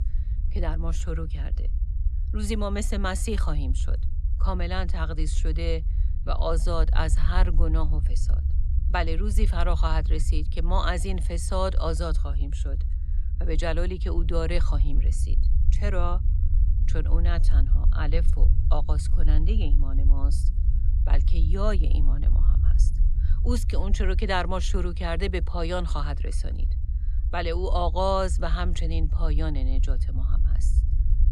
که در ما شروع کرده. روزی ما مثل مسیح خواهیم شد. کاملا تقدیس شده و آزاد از هر گناه و فساد. بله روزی فرا خواهد رسید که ما از این فساد آزاد خواهیم شد و به جلالی که او داره خواهیم رسید. چرا؟ چون او نه تنها الف و آغاز کننده ایمان ماست بلکه یای ایمان ما هم هست. اوست که اونچه رو که در ما شروع کرده به پایان خواهد رسانید. بله او آغاز و همچنین پایان نجات ما هم